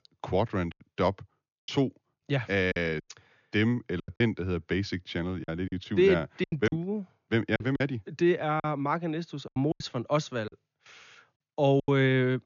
Quadrant Dub 2. Ja. Af dem, eller den, der hedder Basic Channel. Jeg er lidt i tvivl her. Det er en duo. Hvem, hvem, ja, hvem er de? Det er Mark Nestus og Moritz von Oswald. Og